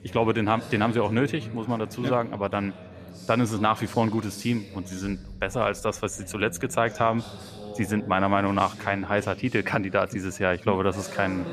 ich glaube, den haben, den haben sie auch nötig, muss man dazu ja. sagen. Aber dann, dann ist es nach wie vor ein gutes Team. Und sie sind besser als das, was sie zuletzt gezeigt haben. Sie sind meiner Meinung nach kein heißer Titelkandidat mhm. dieses Jahr. Ich glaube, mhm. das ist kein